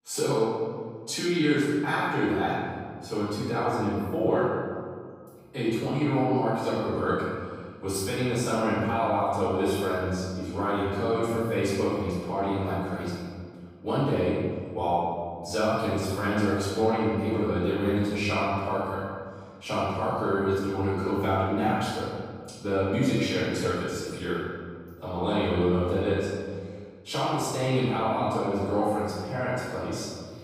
So, two years after that, so in 2004, a 20 year old Mark Zuckerberg was spending the summer in Palo Alto with his friends. He's writing code for Facebook and he's partying like crazy. One day, while Zuck and his friends are exploring the neighborhood, they ran into Sean Parker. Sean Parker is the one who co founded Napster, the music sharing service. If you're a millennial, you'll know what that is. Sean was staying in Palo Alto at his girlfriend's parents' place.